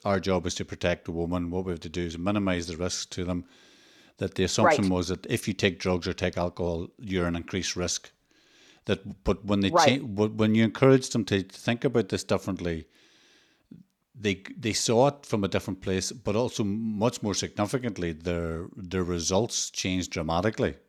our job is to protect the woman what we have to do is minimize the risk to them that the assumption right. was that if you take drugs or take alcohol, you're an increased risk. That, but when they right. cha- when you encouraged them to think about this differently, they they saw it from a different place, but also much more significantly, their, their results changed dramatically.